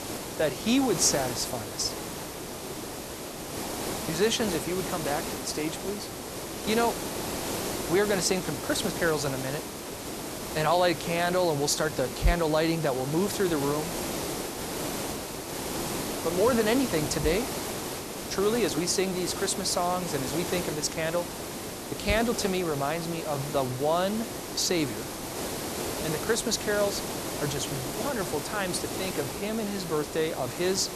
That he would satisfy us. Musicians, if you would come back to the stage, please. You know, we are going to sing some Christmas carols in a minute, and I'll light a candle and we'll start the candle lighting that will move through the room. But more than anything today, truly, as we sing these Christmas songs and as we think of this candle, the candle to me reminds me of the one Savior. And the Christmas carols are just wonderful times to think of him and his birthday, of his